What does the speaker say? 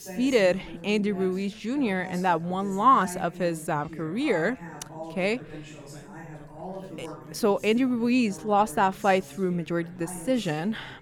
Andy Ruiz Jr. in that one loss of his um, career, okay. So, Andy Ruiz lost that fight through majority decision,